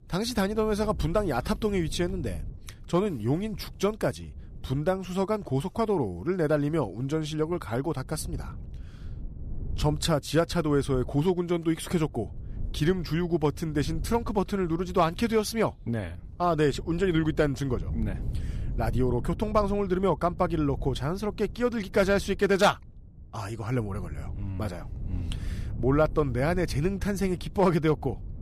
당시 다니던 회사가 분당 야탑동에 위치했는데. 저는 용인 죽전까지 분당수서간 고속화도로를 내달리며 운전 실력을 갈고 닦았습니다 점차 지하차도에서의 고속운전도 익숙해졌고 기름 주유구 버튼 대신 트렁크 버튼을 누르지도 않게 되었으며 아네 아, 네, 운전이 늘고 있다는 증거죠 네. 라디오로 교통방송을 들으며 깜빡이를 넣고 자연스럽게 끼어들기까지 할수 있게 되자 아 이거 하려면 오래 걸려요 음, 맞아요 음. 몰랐던 내 안의 재능 탄생에 기뻐하게 되었고